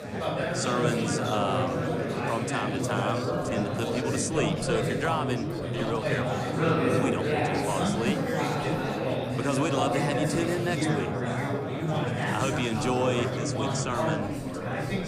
Sermons um, from time to time tend to put people to sleep. So if you're driving, be real careful. We don't want you to fall asleep because we'd love to have you tune in next week. I hope you enjoy this week's sermon,